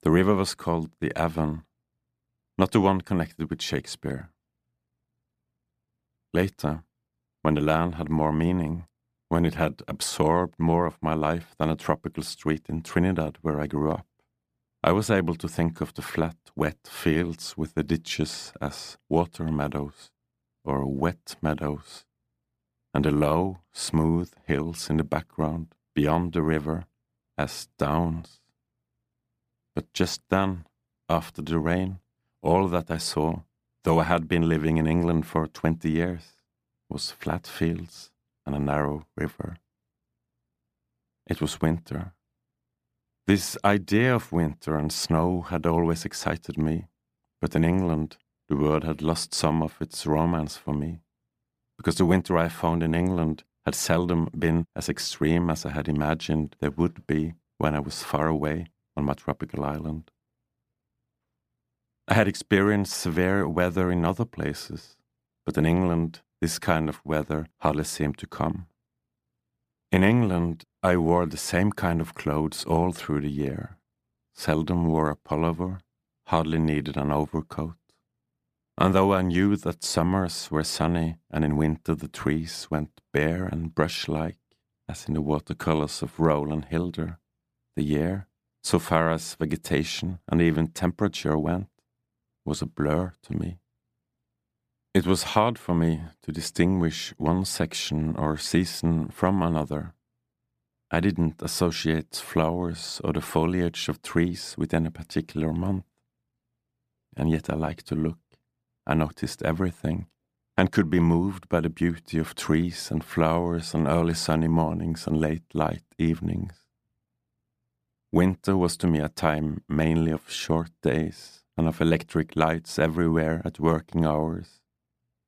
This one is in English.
The river was called the Avon, not the one connected with Shakespeare. Later, when the land had more meaning, when it had absorbed more of my life than a tropical street in Trinidad where I grew up. I was able to think of the flat, wet fields with the ditches as water meadows or wet meadows, and the low, smooth hills in the background, beyond the river, as downs. But just then, after the rain, all that I saw, though I had been living in England for twenty years, was flat fields and a narrow river. It was winter. This idea of winter and snow had always excited me, but in England the word had lost some of its romance for me, because the winter I found in England had seldom been as extreme as I had imagined there would be when I was far away on my tropical island. I had experienced severe weather in other places, but in England this kind of weather hardly seemed to come. In England, I wore the same kind of clothes all through the year. Seldom wore a pullover. Hardly needed an overcoat. And though I knew that summers were sunny and in winter the trees went bare and brush-like, as in the watercolors of Roland Hilder, the year, so far as vegetation and even temperature went, was a blur to me. It was hard for me to distinguish one section or season from another. I didn't associate flowers or the foliage of trees with any particular month. And yet I liked to look, I noticed everything, and could be moved by the beauty of trees and flowers on early sunny mornings and late light evenings. Winter was to me a time mainly of short days and of electric lights everywhere at working hours.